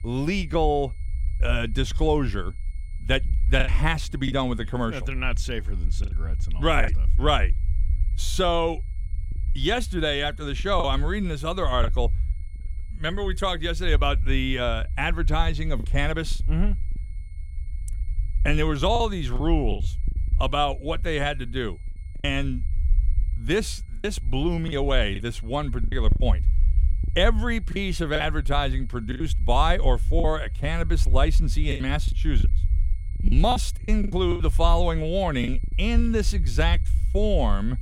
legal uh, disclosure that that has to be done with the commercial. That they're not safer than cigarettes and all right, that stuff. Right, yeah. right. So, yesterday after the show, I'm reading this other article. Remember, we talked yesterday about the uh, advertising of cannabis, mm-hmm. and there was all these rules about what they had to do. And this this blew me away. This one particular point. Every piece of advertising produced by or for a cannabis licensee in Massachusetts must include the following warning in this exact form